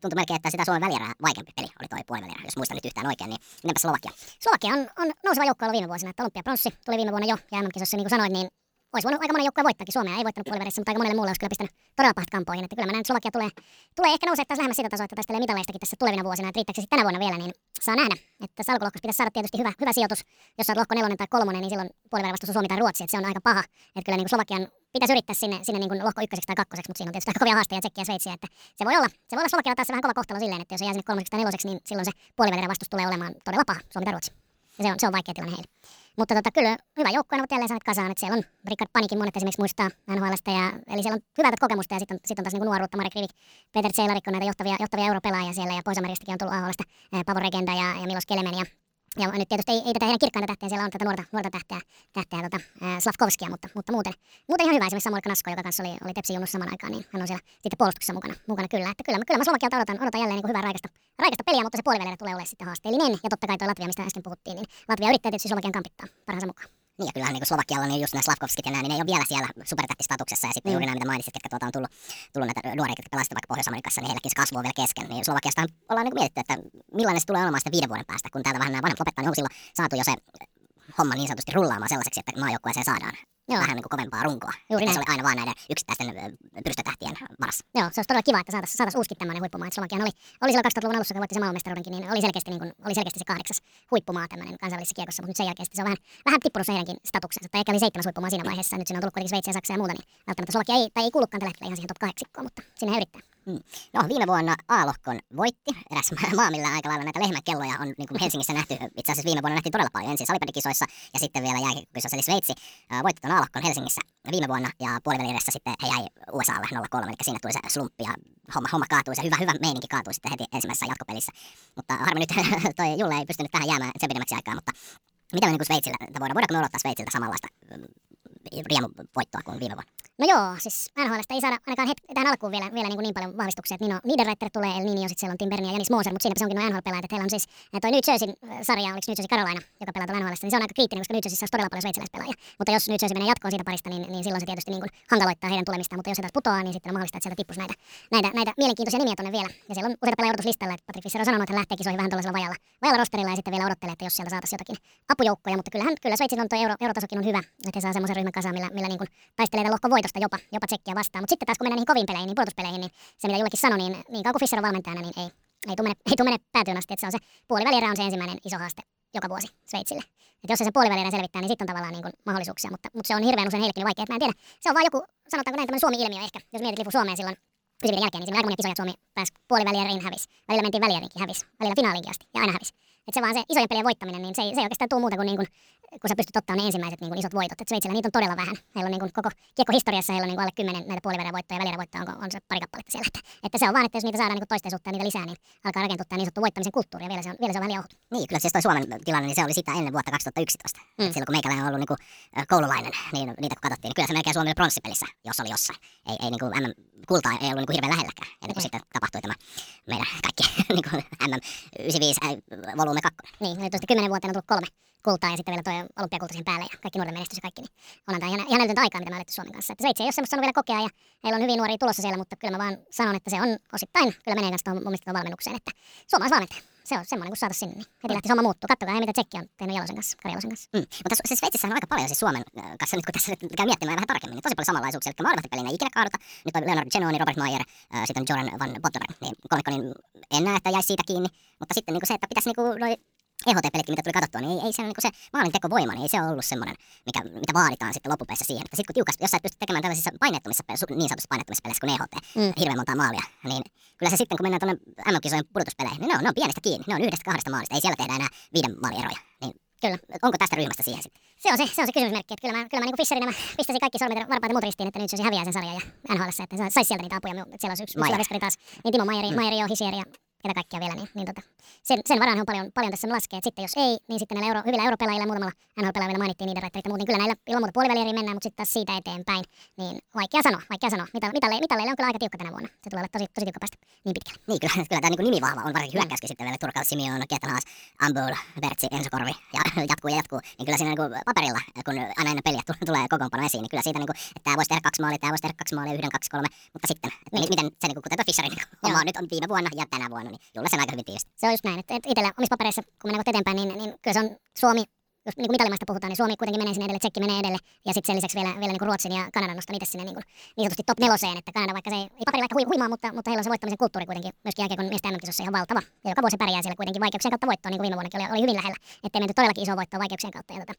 tuntui melkein, että sitä Suomen välierää vaikeampi peli oli toi puolivälirrä. Jos muistan nyt yhtään oikein, niin mitenpä Slovakia? Slovakia on, on nouseva joukkoilu viime vuosina, että olympia pronssi tuli viime vuonna jo ja mm niin kuin sanoin, niin olisi voinut aika monen joukkueen voittaakin Suomea. Ei voittanut puolivärissä, mutta aika monelle muulle olisi kyllä pistänyt todella pahasti kampoihin. Että kyllä mä näen, että Slovakia tulee, tulee ehkä nousee taas lähemmäs sitä tasoa, että taistelee mitaleistakin tässä tulevina vuosina. Että riittääkö se tänä vuonna vielä, niin saa nähdä, että tässä alkulohkossa pitäisi saada tietysti hyvä, hyvä sijoitus. Jos saat lohko nelonen tai kolmonen, niin silloin puolivärin on Suomi tai Ruotsi. Että se on aika paha. Että kyllä niin kuin Slovakian pitäisi yrittää sinne, sinne niin lohko ykköseksi tai kakkoseksi, mutta siinä on tietysti aika kovia haasteja Tsekkiä ja Sveitsiä, että se voi olla, se voi olla Slovakia taas se vähän kova kohtalo silleen, että jos se jää sinne kolmoseksi tai neloseksi, niin silloin se puolivälierä vastus tulee olemaan todella paha, Suomi tai Ruotsi. Ja se on, se on vaikea tilanne heille. Mutta tota, kyllä hyvä joukko, ja ovat jälleen saaneet kasaan, että siellä on Rikard Panikin monet esimerkiksi muistaa NHLstä, ja, eli siellä on Hyvää tätä kokemusta ja sitten on, sit on, taas niinku nuoruutta. Marek Rivik, Peter Zeylarik on näitä johtavia, johtavia europelaajia siellä ja pois amerikastakin on tullut AHL Pavo Regenda ja, ja Milos Kelemen ja, ja nyt tietysti ei, ei, tätä heidän kirkkainta tähteen, siellä on tätä nuorta, nuorta tähteä, tota, äh, Slavkovskia, mutta, mutta muuten, Muuten ihan hyvä esimerkiksi Samuel Kanasko, joka kanssa oli, oli tepsi saman aikaan, niin hän on siellä sitten puolustuksessa mukana, mukana kyllä. Että kyllä, kyllä mä, kyllä Slovakialta odotan, odotan jälleen niin hyvää raikasta, raikasta peliä, mutta se puoliväliä tulee olemaan sitten haasteellinen. Ja totta kai toi Latvia, mistä äsken puhuttiin, niin Latvia yrittää tietysti Slovakian kampittaa parhaansa mukaan. Niin ja kyllähän niin kuin Slovakialla niin just nämä Slavkovskit ja nämä, niin ne ei ole vielä siellä supertähtistatuksessa. Ja sitten mm. juuri nämä, mitä mainitsit, ketkä tuota on tullut, tullut näitä nuoria, jotka pelaa vaikka Pohjois-Amerikassa, niin heilläkin se kasvu on vielä kesken. Niin Slovakiasta ollaan niin kuin mietitty, että millainen se tulee olemaan sitten viiden vuoden päästä, kun täältä vähän nämä vanhemmat lopettaa. Niin onko silloin saatu jo se homma niin sanotusti rullaamaan sellaiseksi, että maajoukkueeseen saadaan Joo. vähän niin kuin kovempaa runkoa? Joo, se oli aina vaan näiden yksittäisten pyrstötähtien varassa. Joo, se olisi todella kiva, että saataisiin saatais uusikin tämmöinen huippumaa. Et Slovakia oli, oli, silloin 2000-luvun alussa, kun voitti se maailmanmestaruudenkin, niin, oli selkeästi, niin kun, oli selkeästi se kahdeksas huippumaa tämmöinen kansainvälisessä kiekossa, mutta nyt sen jälkeen sitten se on vähän, vähän tippunut se heidänkin statuksensa, tai ehkä oli seitsemäs huippumaa siinä vaiheessa, Et nyt siinä on tullut kuitenkin Sveitsiä, Saksa ja muuta, niin välttämättä Slovakia ei, tai ei kuulukaan tällä hetkellä ihan siihen top kahdeksikkoon, mutta, Sinne he hmm. No, viime vuonna aalokkon voitti. Eräs maa, aika lailla näitä lehmän kelloja on niin kuin Helsingissä nähty. Itse asiassa viime vuonna nähtiin todella paljon. Ensin Saliperdikisoissa ja sitten vielä Jääkekysossa, eli Sveitsi, voitti tuon A-lohkon Helsingissä viime vuonna. Ja puolivälin sitten he jäi USAalle 03, eli siinä tuli se slumppia homma, homma kaatui, se hyvä, hyvä meininki kaatui sitten heti ensimmäisessä jatkopelissä. Mutta harmi nyt toi Julle ei pystynyt tähän jäämään sen pidemmäksi aikaa, mutta mitä me niin Sveitsillä, voidaan, voidaanko me odottaa Sveitsiltä samanlaista riemuvoittoa kuin viime vuonna? No joo, siis NHL ei saada ainakaan hetk- tähän alkuun vielä, vielä niin, kuin niin paljon vahvistuksia, niin Nino Niederreiter tulee, El niin sitten siellä on Tim Berni ja Janis Mooser, mutta siinäpä se onkin noin NHL-pelaajat, että heillä on siis toi New Jerseyn sarja oliko New Jersey Carolina, joka pelaa tuolla nhl niin se on aika kriittinen, koska nyt Jerseyssä olisi todella paljon sveitsiläispelaajia. Mutta jos nyt Jersey menee jatkoon siitä parista, niin, niin silloin se tietysti niin hankaloittaa heidän tulemistaan. Mutta jos se taas putoaa, niin sitten on mahdollista, että sieltä tippuisi näitä, näitä, näitä mielenkiintoisia nimiä tuonne vielä. Ja siellä on useita pelaajia odotuslistalla. Patrick Fischer on sanonut, että hän lähtee vähän tuollaisella vajalla, vajalla rosterilla ja sitten vielä odottelee, että jos sieltä saataisiin jotakin apujoukkoja, mutta kyllähän kyllä Sveitsin on toi euro, eurotasokin on hyvä, että he saa semmoisen ryhmän kasaan, millä, millä niin kun taistelee tämän lohkon voitosta jopa, jopa tsekkiä vastaan. Mutta sitten taas, kun mennään niihin koviin peleihin, niin pudotuspeleihin, niin se mitä Jullekin sanoi, niin, niin kauan kuin Fischer on valmentajana, niin ei, ei tuu, mene, ei tuu mene päätyyn asti, että se on se puolivälierä on se ensimmäinen iso haaste joka vuosi Sveitsille. Et jos se sen puolivälierän selvittää, niin sitten on tavallaan niin kun mahdollisuuksia, mutta, mutta se on hirveän usein heillekin jo vaikea. Että mä en tiedä, se on vaan joku, Sanotaanko näin, tämmöinen Suomi-ilmiö ehkä. Jos mietit lifu Suomeen silloin 95 jälkeen, niin siinä oli aika monia kisoja, että Suomi pääsi puoliväliäriin, hävis. Välillä mentiin väliarinkiin, hävis. Välillä finaaliinkin asti ja aina hävis. Et se vaan se isojen peliä voittaminen, niin se ei, se ei oikeastaan tuu muuta kuin, niin kuin kun sä pystyt ottamaan ne ensimmäiset niin kuin isot voitot. Et Sveitsillä niitä on todella vähän. Heillä on niin kuin koko kiekkohistoriassa heillä on niin kuin alle kymmenen näitä puoliväriä voittoja ja väliä onko on se pari kappaletta siellä. Että, että, se on vaan, että jos niitä saadaan niin kuin toisteisuutta ja niitä lisää, niin alkaa rakentua tämä niin sanottu voittamisen kulttuuri ja vielä se on, vielä se on vähän liian ohut. Niin, kyllä siis tuo Suomen tilanne, niin se oli sitä ennen vuotta 2011. Mm. silloin kun meikäläinen on ollut niin kuin koululainen, niin niitä kun katsottiin, niin kyllä se melkein Suomi oli pronssipelissä, jos oli jossain. Ei, ei niin kuin M- kultaa ei ollut niin kuin hirveän lähelläkään ennen kuin ei. sitten tapahtui tämä meidän kaikki niin kuin MM95 volume 2. Niin, ja nyt on sitten kymmenen vuoteen on tullut kolme kultaa ja sitten vielä tuo olympiakulta siihen päälle ja kaikki nuorten menestys ja kaikki, niin on antaa ihan, ihan älytöntä aikaa, mitä mä oon Suomen kanssa. Että Sveitsi ei ole semmoista saanut vielä kokea ja heillä on hyvin nuoria tulossa siellä, mutta kyllä mä vaan sanon, että se on osittain kyllä menee myös tuohon valmennukseen, että suomalaisvalmentaja, se on semmoinen, kun saataisiin sinne, niin heti mm. lähti homma muuttuu. Kattokaa, he, mitä tsekki on tehnyt Jalosen kanssa, Kari kanssa. Mm. Mutta se siis Sveitsissä on aika paljon siis Suomen äh, kanssa, nyt kun tässä nyt käy miettimään vähän tarkemmin, niin tosi paljon samanlaisuuksia, eli maalivahtipeliin ei ikinä kaaduta. Nyt toi Leonard Genoni, Robert Meyer, äh, sitten on Joran van Botleberg, niin kolmikko, niin en näe, että jäisi siitä kiinni. Mutta sitten niin kuin se, että pitäisi niin noin EHT-pelitkin, mitä tuli katsottua, niin ei, ei siellä niin kuin se maalin tekovoima, niin ei se ole ollut semmoinen, mikä, mitä vaaditaan sitten siihen. Sitten kun tiukas, jos sä et pysty tekemään tällaisissa paineettomissa niin sanotusti painettumissa peleissä kuin EHT, mm. hirveän montaa maalia, niin kyllä se sitten, kun mennään tuonne MM-kisojen pudotuspeleihin, niin ne on, on pienestä kiinni. Ne on yhdestä kahdesta maalista. Ei siellä tehdä enää viiden maalieroja. Niin. Kyllä. Onko tästä ryhmästä siihen sitten? Se on se, se, on se kysymysmerkki, että kyllä mä, kyllä mä, niin mä pistäisin kaikki sormet ja varpaat ja muut ristiin, että nyt se olisi häviää sen ja nhl että sa, saisi sieltä niitä apuja. Että siellä olisi yksi, yksi taas, niin Timo Maieri, hmm. Maierio, Hisieri ja ketä kaikkia vielä, niin, niin tota, sen, sen, varaan he on paljon, paljon tässä laskee. Että sitten jos ei, niin sitten näillä euro, hyvillä ja muutamalla nhl pelaajia vielä mainittiin niiden raittarit ja muut, niin kyllä näillä ilman muuta puoliväliäriin mennään, mutta sitten taas siitä eteenpäin, niin vaikea sanoa, vaikea sanoa. Mitalle, mitalleille on kyllä aika tiukka tänä vuonna. Se tulee olemaan tosi, tosi tiukka päästä niin pitkälle. Niin, kyllä, kyllä tämä niin kuin nimi vahva on, varsinkin hyökkäyskin mm. sitten vielä Turkaus, Simeon, Kehtan Haas, Ambul, Bertsi, Enso Korvi, ja jatkuu ja jatkuu, niin kyllä siinä niin kuin paperilla, kun aina ennen peliä tulee kokoonpano esiin, niin kyllä siitä, niin kuin, että tämä voisi tehdä kaksi maalia, tämä voisi tehdä kaksi maalia, yhden, kaksi, kolme, mutta sitten. Että niin. Miten se, niin kuin, kuten tuo Fischerin niin oma on nyt on viime vuonna ja tänä vuonna, niin julle sen aika hyvin tiivisti. Se on just näin, että itsellä omissa papereissa, kun mennään kohta eteenpäin, niin, niin kyllä se on Suomi, jos mitalimaista niin puhutaan, niin Suomi kuitenkin menee sinne edelle tsekki menee edelle ja sitten sen lisäksi vielä, vielä niin kuin Ruotsin ja Kanadan nostan itse sinne niin, kuin, niin sanotusti top neloseen. Että Kanada vaikka se ei, ei paperilla ehkä hui, huimaa, mutta, mutta heillä on se voittamisen kulttuuri kuitenkin myöskin jälkeen, kun miesten MM-kisossa ihan valtava. Ja joka vuosi se pärjää siellä kuitenkin vaikeuksien kautta voittoon, niin kuin viime vuonnakin oli, oli hyvin lähellä. Että ei menty todellakin isoa voittoa vaikeuksien kautta. Ja, tota,